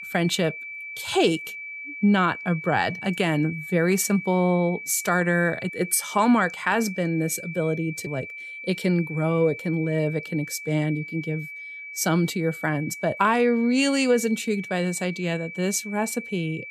friendship cake, not a bread. Again, very simple starter. Its hallmark has been this ability to like, it can grow, it can live, it can expand. You can give some to your friends but I really was intrigued by this idea that this recipe